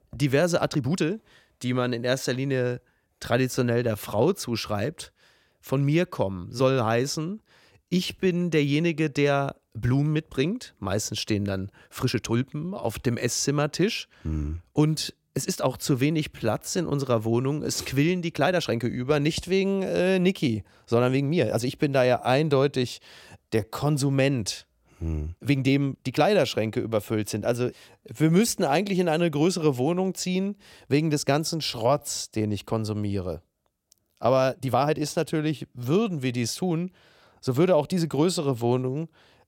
diverse Attribute, die man in erster Linie traditionell der Frau zuschreibt, von mir kommen. Soll heißen, ich bin derjenige, der Blumen mitbringt. Meistens stehen dann frische Tulpen auf dem Esszimmertisch. Mhm. Und es ist auch zu wenig Platz in unserer Wohnung. Es quillen die Kleiderschränke über, nicht wegen äh, Niki, sondern wegen mir. Also ich bin da ja eindeutig der Konsument, hm. wegen dem die Kleiderschränke überfüllt sind. Also wir müssten eigentlich in eine größere Wohnung ziehen, wegen des ganzen Schrotts, den ich konsumiere. Aber die Wahrheit ist natürlich, würden wir dies tun, so würde auch diese größere Wohnung